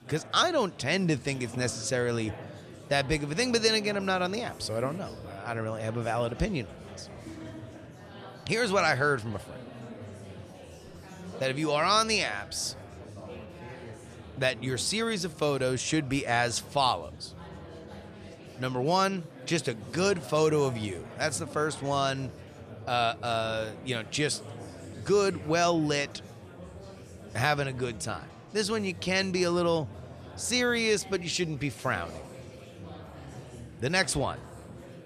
because I don't tend to think it's necessarily that big of a thing, but then again, I'm not on the app, so I don't know. I don't really have a valid opinion on this. Here's what I heard from a friend that if you are on the apps. That your series of photos should be as follows. Number one, just a good photo of you. That's the first one. uh, uh, You know, just good, well lit, having a good time. This one, you can be a little serious, but you shouldn't be frowning. The next one,